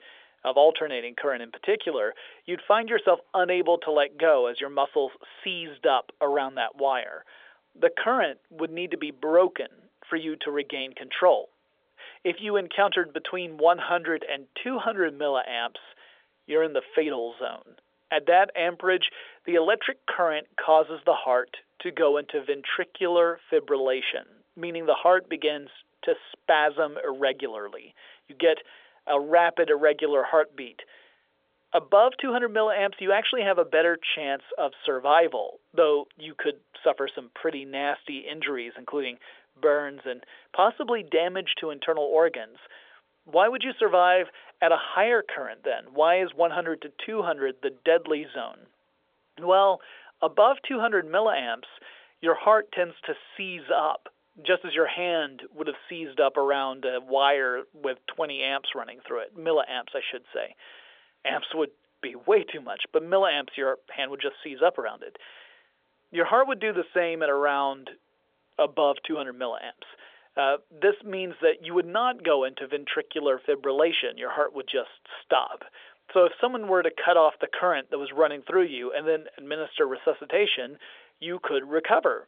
of alternating current in particular, you'd find yourself unable to let go as your muscles seized up around that wire. The current would need to be broken for you to regain control. If you encountered between 100 and 200 milliamps, you're in the fatal zone. At that amperage, the electric current causes the heart to go into ventricular fibrillation, meaning the heart begins to spasm irregularly. You get a rapid, irregular heartbeat. Above 200 milliamps, you actually have a better chance of survival, though you could suffer some pretty nasty injuries, including burns and possibly damage to internal organs. Why would you survive at a higher current then? Why is 100 to 200 the deadly zone? Well, above 200 milliamps, your heart tends to seize up, just as your hand would have seized up around a wire with 20 amps running through it, milliamps, I should say. Amps would be way too much, but milliamps, your hand would just seize up around it. Your heart would do the same at around above 200 milliamps. Uh, this means that you would not go into ventricular fibrillation. Your heart would just stop. So, if someone were to cut off the current that was running through you and then administer resuscitation, you could recover,